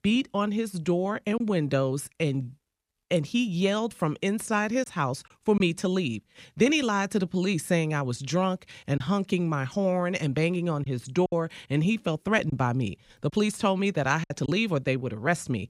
beat on his door and windows and and he yelled from inside his house for me to leave. Then he lied to the police, saying I was drunk and honking my horn and banging on his door, and he felt threatened by me. The police told me that I had to leave or they would arrest me.